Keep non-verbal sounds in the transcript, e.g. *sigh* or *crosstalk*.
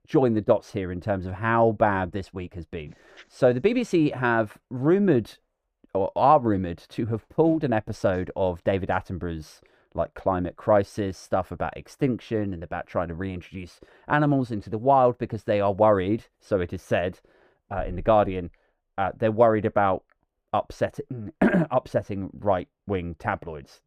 join the dots here in terms of how bad this week has been. So the BBC have rumoured or are rumoured to have pulled an episode of David Attenborough's like climate crisis stuff about extinction and about trying to reintroduce animals into the wild because they are worried. So it is said, uh, in the Guardian, uh, they're worried about upsetting *coughs* upsetting right wing tabloids.